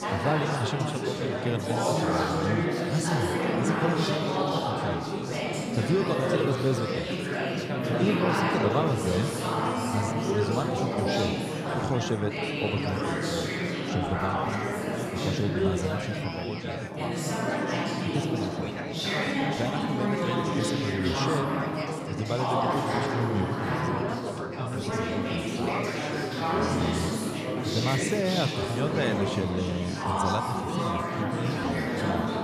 אבל אם אנשים עכשיו לא הולכים לקרן פנסיה שלהם ואומרים, מה זה? מה זה כל המזומן שיש לכם שם? תביאו אותו, אני רוצה לבזבז אותו. אם הם לא עושים את הדבר הזה, אז המזומן פשוט יושב. הוא יכול לשבת או בקרן פנסיה, הוא יכול לשבת בבנקים, הוא יכול לשבת במאזנים של חברות שהנפיקו. הכסף הזה יושב פשוט, ואנחנו באמת ראינו את הכסף הזה יושב, וזה בא לידי ביטוי במה שקוראים לו מהירות המחזור. במהירות mm-hmm. המחזור קרסה. אז למעשה, התוכניות האלה של הנזלת נכסים, או ה-QE, או כל